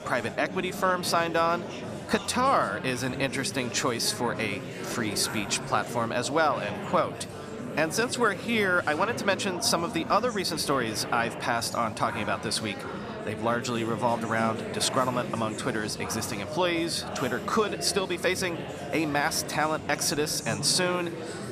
private equity firm signed on. Qatar is an interesting choice for a free speech platform as well. End quote. And since we're here, I wanted to mention some of the other recent stories I've passed on talking about this week. They've largely revolved around disgruntlement among Twitter's existing employees. Twitter could still be facing a mass talent exodus, and soon.